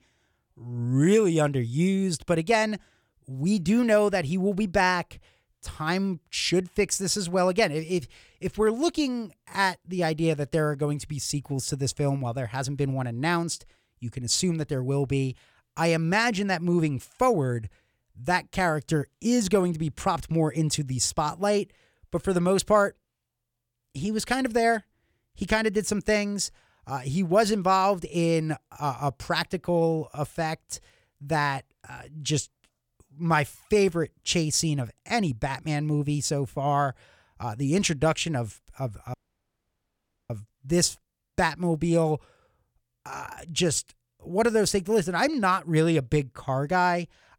really underused but again we do know that he will be back time should fix this as well again if if we're looking at the idea that there are going to be sequels to this film while there hasn't been one announced you can assume that there will be i imagine that moving forward that character is going to be propped more into the spotlight but for the most part he was kind of there he kind of did some things. Uh, he was involved in uh, a practical effect that uh, just my favorite chase scene of any Batman movie so far. Uh, the introduction of of, of this Batmobile, uh, just one of those things. Listen, I'm not really a big car guy.